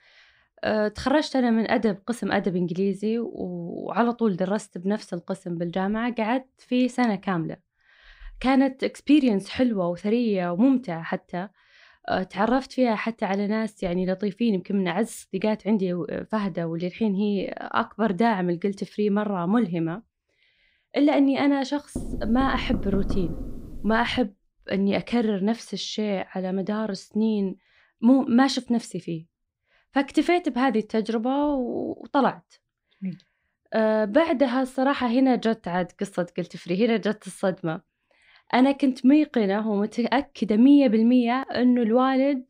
تخرجت أنا من أدب قسم أدب إنجليزي وعلى طول درست بنفس القسم بالجامعة قعدت في سنة كاملة كانت إكسبرينس حلوة وثرية وممتعة حتى تعرفت فيها حتى على ناس يعني لطيفين يمكن من عز صديقات عندي فهدة واللي الحين هي أكبر داعم لقلت فري مرة ملهمة إلا أني أنا شخص ما أحب الروتين وما أحب أني أكرر نفس الشيء على مدار سنين مو ما شفت نفسي فيه فاكتفيت بهذه التجربة وطلعت أه بعدها الصراحة هنا جت عاد قصة قلت فري هنا جت الصدمة أنا كنت ميقنة ومتأكدة مية بالمية أنه الوالد